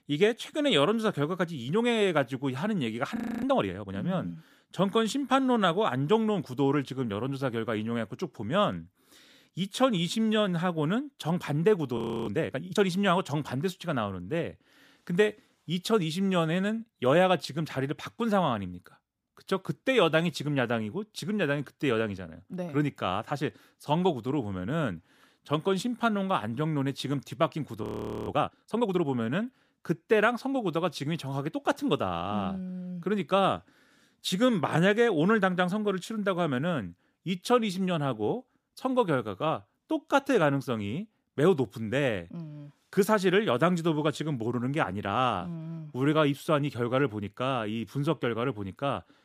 이게 최근에 여론조사 결과까지 인용해 가지고 하는 얘기가 한 덩어리예요 뭐냐면 음. 정권 심판론하고 안정론 구도를 지금 여론조사 결과 인용해 갖고 쭉 보면 (2020년) 하고는 정반대 구도인데 그니까 러 (2020년) 하고 정반대 수치가 나오는데 근데 (2020년에는) 여야가 지금 자리를 바꾼 상황 아닙니까 그렇죠 그때 여당이 지금 야당이고 지금 야당이 그때 여당이잖아요 네. 그러니까 사실 선거 구도로 보면은 정권 심판론과 안정론의 지금 뒤바뀐 구도가 선거 구도로 보면은 그때랑 선거 구도가 지금이 정확하게 똑같은 거다. 음. 그러니까 지금 만약에 오늘 당장 선거를 치른다고 하면은 2020년하고 선거 결과가 똑같을 가능성이 매우 높은데 음. 그 사실을 여당 지도부가 지금 모르는 게 아니라 음. 우리가 입수한 이 결과를 보니까 이 분석 결과를 보니까